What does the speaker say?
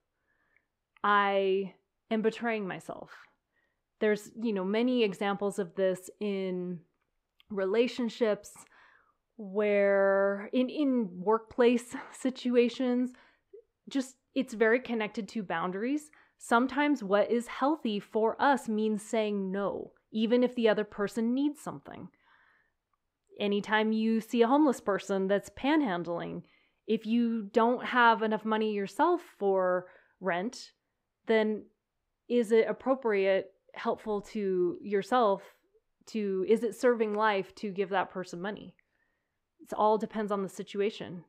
I am betraying myself. There's you know many examples of this in relationships where in, in workplace situations, just it's very connected to boundaries. Sometimes what is healthy for us means saying no, even if the other person needs something. Anytime you see a homeless person that's panhandling, if you don't have enough money yourself for rent, then is it appropriate, helpful to yourself to is it serving life to give that person money? It all depends on the situation,